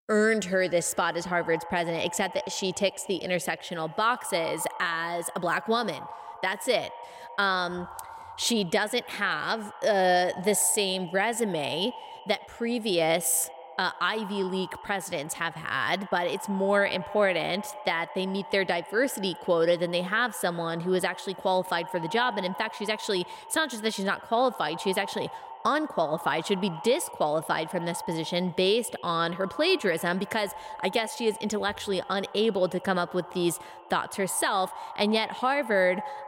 earned her this spot as Harvard's president, except that she ticks the intersectional boxes as a Black woman. That's it. Um, she doesn't have uh, the same resume that previous uh, Ivy League presidents have had, but it's more important that they meet their diversity quota than they have someone who is actually qualified for the job. And in fact, she's actually, it's not just that she's not qualified, she's actually unqualified should be disqualified from this position based on her plagiarism because i guess she is intellectually unable to come up with these thoughts herself and yet harvard